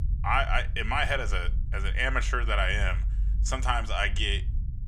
I, I in my head, as a as an amateur that I am, sometimes I get.